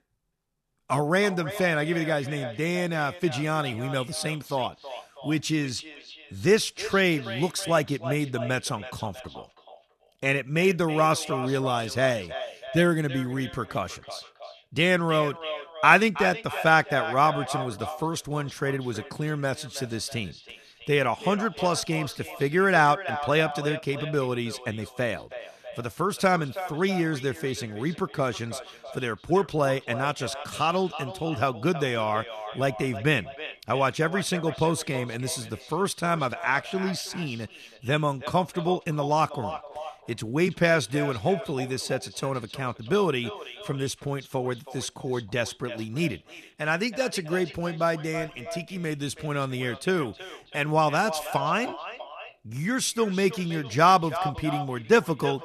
a random fan. I give you the guy's name, Dan uh, Fijiani, who emailed the same thought, which is this trade looks like it made the Mets uncomfortable, and it made the roster realize, hey, there are going to be repercussions. Dan wrote. I think that the fact that Robertson was the first one traded was a clear message to this team. They had 100 plus games to figure it out and play up to their capabilities, and they failed. For the first time in three years, they're facing repercussions for their poor play and not just coddled and told how good they are like they've been. I watch every single post game, and this is the first time I've actually seen them uncomfortable in the locker room it's way past due and hopefully this sets a tone of accountability from this point forward that this core desperately needed and i think that's a great point by dan and tiki made this point on the air too and while that's fine you're still making your job of competing more difficult